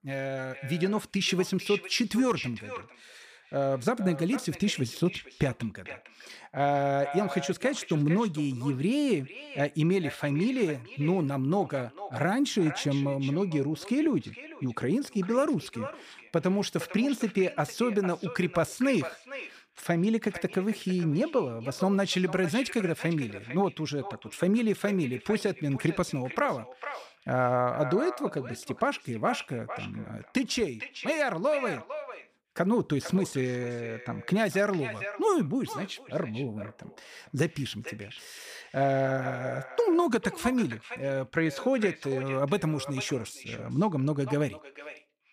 введено в 1804 году в западной галиции в 1805 году. Я вам хочу сказать, что многие евреи имели фамилии но намного раньше чем многие русские люди и украинские и белорусские потому что в принципе особенно у крепостных, фамилий как таковых и не было. В основном начали брать, знаете, когда фамилии? Ну вот уже так вот, фамилии, фамилии, пусть отмены крепостного права. А, до этого как бы Степашка, Ивашка, там, ты чей? Мы Орловы! Ну, то есть, в смысле, там, князя Орлова. Ну, и будешь, значит, Орловым, там, запишем тебе. Ну, много так фамилий происходит, об этом можно еще раз много-много говорить.